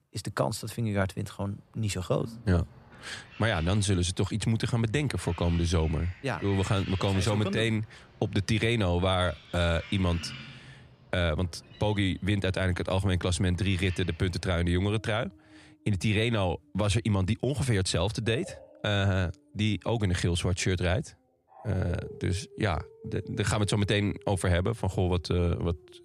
is de kans dat Vingegaard wint gewoon niet zo groot. Ja. Maar ja, dan zullen ze toch iets moeten gaan bedenken voor komende zomer. Ja, we gaan, we komen zo meteen op de Tireno, waar uh, iemand... Uh, want Pogi wint uiteindelijk het algemeen klassement drie ritten, de puntentrui en de jongere trui. In de Tireno was er iemand die ongeveer hetzelfde deed, uh, die ook in een geel-zwart shirt rijdt. Uh, dus ja, daar gaan we het zo meteen over hebben. Van, goh, wat, uh, wat,